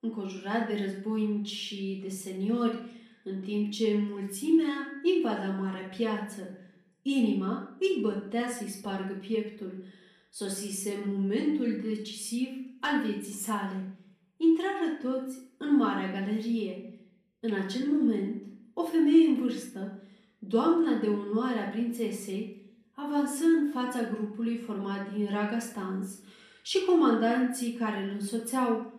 înconjurat de războinici și de seniori în timp ce mulțimea invada marea piață. Inima îi bătea să-i spargă pieptul. Sosise momentul decisiv al vieții sale. Intrară toți în marea galerie. În acel moment, o femeie în vârstă, doamna de onoare a prințesei, avansă în fața grupului format din ragastans și comandanții care îl însoțeau.